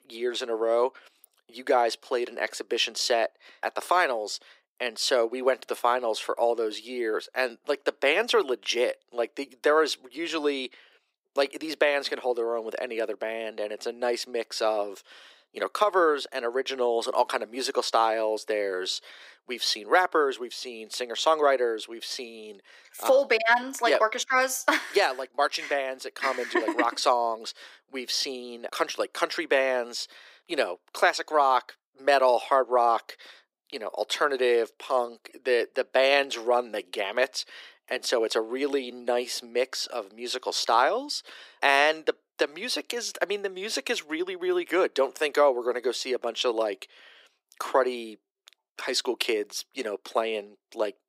years in a row, you guys played an exhibition set at the finals. And so we went to the finals for all those years. And like the bands are legit. Like the, there is usually, like these bands can hold their own with any other band, and it's a nice mix of. You know, covers and originals and all kind of musical styles. There's, we've seen rappers, we've seen singer songwriters, we've seen full um, bands like yeah, orchestras. yeah, like marching bands that come and do like rock songs. We've seen country like country bands. You know, classic rock, metal, hard rock. You know, alternative, punk. the The bands run the gamut, and so it's a really nice mix of musical styles and the. The music is, I mean, the music is really, really good. Don't think, oh, we're going to go see a bunch of like cruddy high school kids, you know, playing like